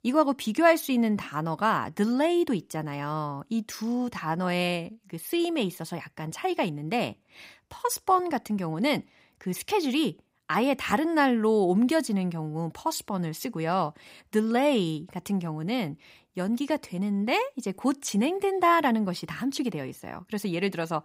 이거하고 비교할 수 있는 단어가 delay도 있잖아요. 이두 단어의 그 쓰임에 있어서 약간 차이가 있는데, p 스 s 같은 경우는 그 스케줄이 아예 다른 날로 옮겨지는 경우 p o s t 을 쓰고요. delay 같은 경우는 연기가 되는데 이제 곧 진행된다 라는 것이 다 함축이 되어 있어요. 그래서 예를 들어서